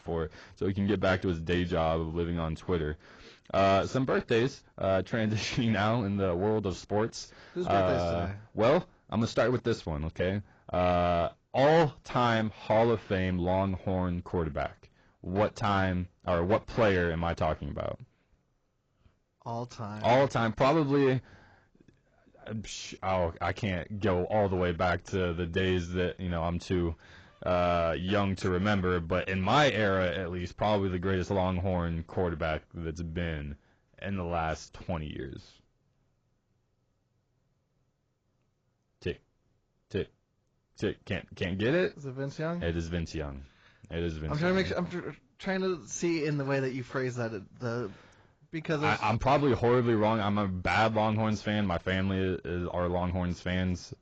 for, so he can get back to his day job of living on Twitter. Uh, some birthdays uh, transitioning now in the world of sports. Whose uh, is today? Well, I'm gonna start with this one. Okay, uh, all time Hall of Fame Longhorn quarterback. What time or what player am I talking about? All time. All time, probably. Oh, I can't go all the way back to the days that you know I'm too uh, young to remember. But in my era, at least, probably the greatest Longhorn quarterback that's been in the last 20 years. Tick, tick, tick. Can't can't get it. Is it Vince Young? It is Vince Young. It is Vince. I'm trying young. to make. Sure, I'm tr- trying to see in the way that you phrase that the because I, i'm probably horribly wrong i'm a bad longhorns fan my family is are longhorns fans uh,